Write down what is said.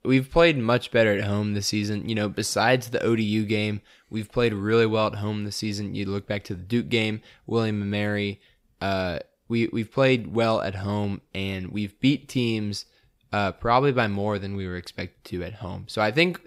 we've played much better at home this season. You know, besides the ODU game, we've played really well at home this season. You look back to the Duke game, William and Mary. Uh, we we've played well at home, and we've beat teams. Uh, probably by more than we were expected to at home. So I think